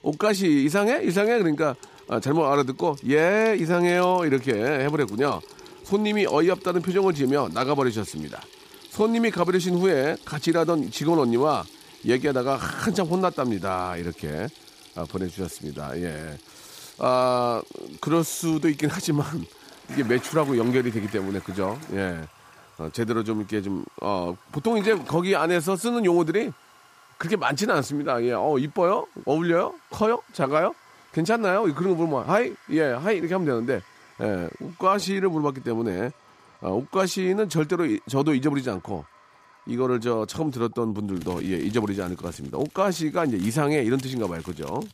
옷가시 이상해 이상해 그러니까 잘못 알아듣고 예 이상해요 이렇게 해버렸군요. 손님이 어이없다는 표정을 지으며 나가버리셨습니다. 손님이 가버리신 후에 같이 일하던 직원 언니와 얘기하다가 한참 혼났답니다. 이렇게 보내주셨습니다. 예. 아, 그럴 수도 있긴 하지만 이게 매출하고 연결이 되기 때문에, 그죠? 예. 어, 제대로 좀 이렇게 좀, 어, 보통 이제 거기 안에서 쓰는 용어들이 그렇게 많지는 않습니다. 예. 어, 이뻐요? 어울려요? 커요? 작아요? 괜찮나요? 그런 거 보면 하이? 예, 하이? 이렇게 하면 되는데. 예, 옥가시를 물어봤기 때문에 어, 아, 옥가시는 절대로 이, 저도 잊어버리지 않고 이거를 저 처음 들었던 분들도 예, 잊어버리지 않을 것 같습니다. 옥가시가 이제 이상해 이런 뜻인가 봐요, 그죠?